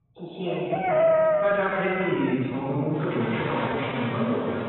，谢谢。大家可以从各种社交网络上面关注我们